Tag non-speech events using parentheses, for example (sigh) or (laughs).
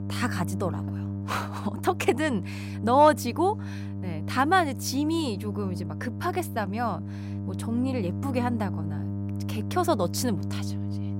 다 가지더라고요. (laughs) 어떻게든 넣어지고, 네. 다만, 짐이 조금 이제 막 급하게 싸면, 뭐, 정리를 예쁘게 한다거나, 개켜서 넣지는 못하죠. 이제